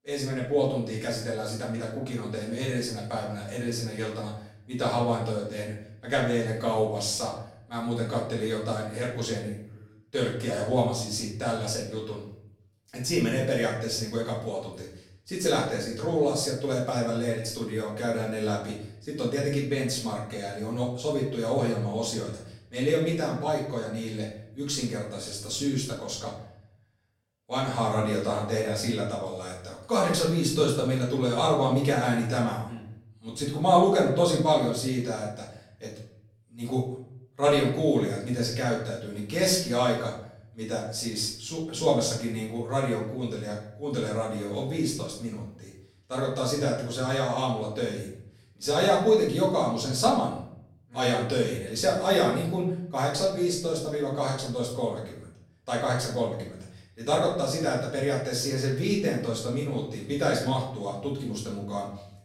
ensimmäinen puoli tuntia käsitellään sitä, mitä kukin on tehnyt edellisenä päivänä, edellisenä iltana, mitä havaintoja on tehnyt. Mä kävin eilen kaupassa, mä muuten kattelin jotain herkkusieni tölkkiä ja huomasin siitä tällaisen jutun. Et siinä menee periaatteessa niin kuin eka puoli tuntia. Sitten se lähtee siitä rullaa, sieltä tulee päivän lehdet studioon, käydään ne läpi. Sitten on tietenkin benchmarkkeja, eli on sovittuja ohjelmaosioita. Meillä ei ole mitään paikkoja niille yksinkertaisesta syystä, koska Vanhaa radiotahan tehdään sillä tavalla, että 8.15 meillä tulee arvoa, mikä ääni tämä on. Mm. Mutta sitten kun mä oon lukenut tosi paljon siitä, että, että niin kuin radion kuulija, että miten se käyttäytyy, niin keskiaika, mitä siis Su- Suomessakin niin kuin radion kuuntelee radio, on 15 minuuttia. Tarkoittaa sitä, että kun se ajaa aamulla töihin, niin se ajaa kuitenkin joka aamu sen saman mm. ajan töihin. Eli se ajaa niin kuin 8.15-18.30 tai 8.30, niin tarkoittaa sitä, että periaatteessa siihen sen 15 minuuttiin pitäisi mahtua tutkimusten mukaan